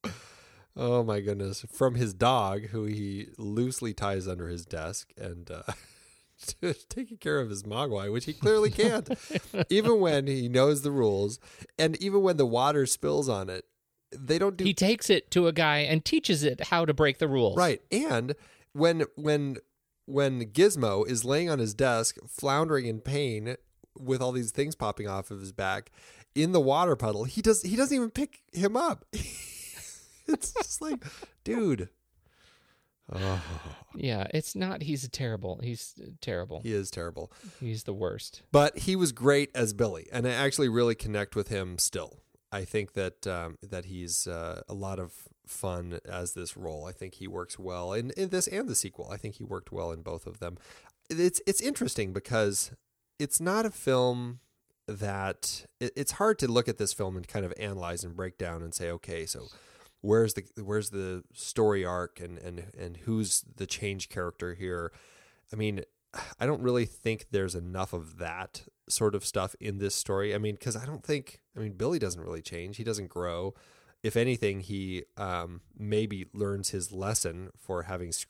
Oh, my goodness. From his dog, who he loosely ties under his desk, and. Uh, to taking care of his Mogwai, which he clearly can't. even when he knows the rules and even when the water spills on it, they don't do He p- takes it to a guy and teaches it how to break the rules. Right. And when when when Gizmo is laying on his desk floundering in pain with all these things popping off of his back in the water puddle, he does he doesn't even pick him up. it's just like, dude. Oh. Yeah, it's not. He's terrible. He's terrible. He is terrible. He's the worst. But he was great as Billy, and I actually really connect with him still. I think that um that he's uh, a lot of fun as this role. I think he works well in, in this and the sequel. I think he worked well in both of them. It's it's interesting because it's not a film that it, it's hard to look at this film and kind of analyze and break down and say okay, so. Where's the where's the story arc and, and and who's the change character here? I mean, I don't really think there's enough of that sort of stuff in this story. I mean, cause I don't think I mean Billy doesn't really change. He doesn't grow. If anything, he um, maybe learns his lesson for having